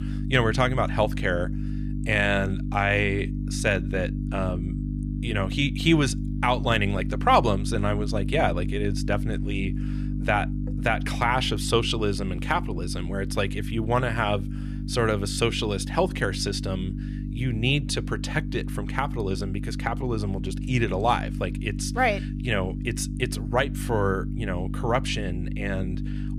you know we we're talking about healthcare and i said that um you know he he was outlining like the problems and i was like yeah like it is definitely that that clash of socialism and capitalism where it's like if you want to have sort of a socialist healthcare system you need to protect it from capitalism because capitalism will just eat it alive like it's right you know it's it's ripe for you know corruption and